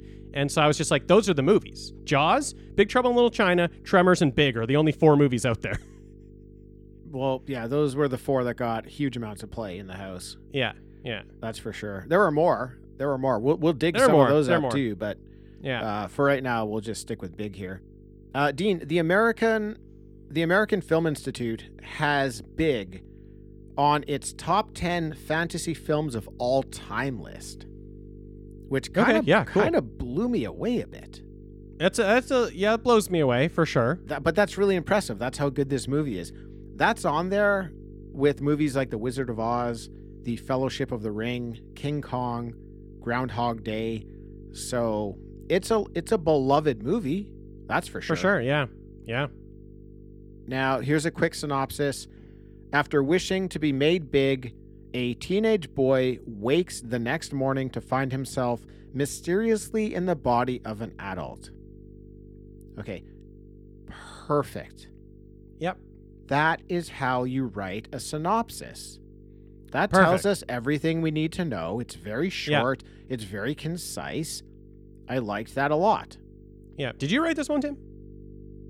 And so I was just like, those are the movies: Jaws, Big Trouble in Little China, Tremors, and Big are the only four movies out there. Well, yeah, those were the four that got huge amounts of play in the house. Yeah, yeah, that's for sure. There were more. There were more. We'll we'll dig there some are more. of those there up are more. too. But yeah, uh, for right now, we'll just stick with Big here, uh, Dean. The American. The American Film Institute has big on its top ten fantasy films of all time list, which kind okay, of yeah, cool. kind of blew me away a bit. That's a that's a, yeah, it blows me away for sure. That, but that's really impressive. That's how good this movie is. That's on there with movies like The Wizard of Oz, The Fellowship of the Ring, King Kong, Groundhog Day. So it's a it's a beloved movie. That's for sure. For sure. Yeah. Yeah. Now, here's a quick synopsis. After wishing to be made big, a teenage boy wakes the next morning to find himself mysteriously in the body of an adult. Okay. Perfect. Yep. That is how you write a synopsis. That Perfect. tells us everything we need to know. It's very short, yep. it's very concise. I liked that a lot. Yeah. Did you write this one, Tim?